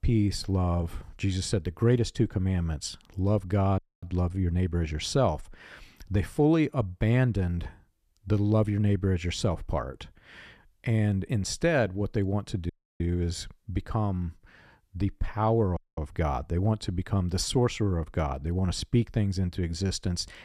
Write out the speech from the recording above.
peace, love. Jesus said the greatest two commandments love God, love your neighbor as yourself. They fully abandoned the love your neighbor as yourself part. And instead, what they want to do is become. The power of God. They want to become the sorcerer of God. They want to speak things into existence